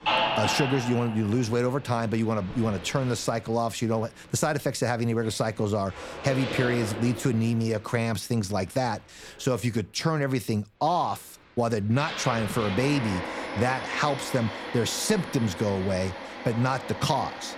Uh, sugars. You want to lose weight over time, but you want to you want to turn the cycle off. So you know the side effects of having irregular cycles are heavy periods, lead to anemia, cramps, things like that. So if you could turn everything off while they're not trying for a baby, that helps them their symptoms go away, but not the cause.